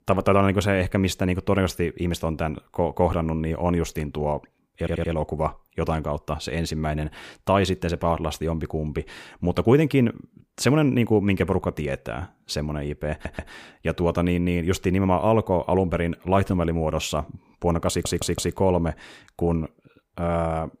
tavoite on niin se ehkä mistä niinku todennäköisesti ihmiset on tämän ko- kohdannut, niin on justin tuo elokuva jotain kautta, se ensimmäinen, tai sitten se Paatlasti jompikumpi. kumpi. Mutta kuitenkin semmoinen, niin minkä porukka tietää, semmoinen IP. Ja tuota, niin, niin justin nimenomaan alkoi alun perin laitumelimuodossa vuonna